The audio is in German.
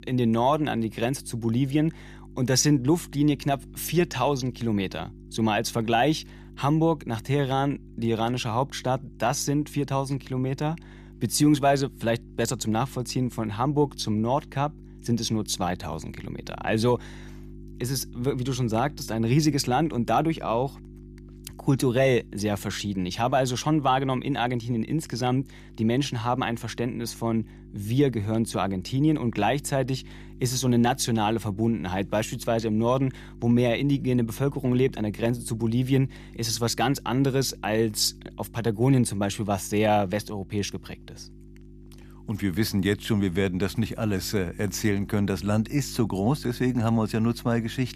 in den Norden, an die Grenze zu Bolivien. Und das sind Luftlinie knapp 4000 Kilometer. So mal als Vergleich. Hamburg nach Teheran, die iranische Hauptstadt, das sind 4000 Kilometer. Beziehungsweise, vielleicht besser zum Nachvollziehen, von Hamburg zum Nordkap sind es nur 2000 Kilometer. Also, es ist, wie du schon sagtest, ein riesiges Land und dadurch auch Kulturell sehr verschieden. Ich habe also schon wahrgenommen, in Argentinien insgesamt, die Menschen haben ein Verständnis von wir gehören zu Argentinien und gleichzeitig ist es so eine nationale Verbundenheit. Beispielsweise im Norden, wo mehr indigene Bevölkerung lebt, an der Grenze zu Bolivien, ist es was ganz anderes als auf Patagonien zum Beispiel, was sehr westeuropäisch geprägt ist. Und wir wissen jetzt schon, wir werden das nicht alles erzählen können. Das Land ist so groß, deswegen haben wir uns ja nur zwei